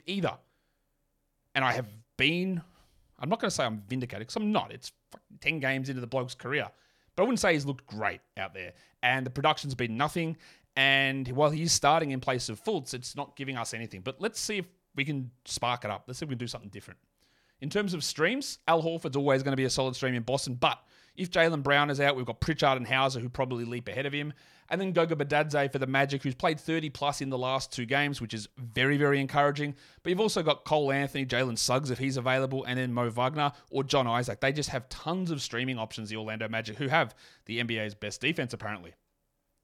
either. And I have been, I'm not going to say I'm vindicated because I'm not. It's fucking 10 games into the bloke's career. But I wouldn't say he's looked great out there, and the production's been nothing. And while he's starting in place of Fultz, it's not giving us anything. But let's see if we can spark it up. Let's see if we can do something different. In terms of streams, Al Horford's always going to be a solid stream in Boston. But if Jalen Brown is out, we've got Pritchard and Hauser who probably leap ahead of him. And then Goga Badadze for the Magic, who's played 30-plus in the last two games, which is very, very encouraging. But you've also got Cole Anthony, Jalen Suggs, if he's available, and then Mo Wagner or John Isaac. They just have tons of streaming options, the Orlando Magic, who have the NBA's best defense, apparently.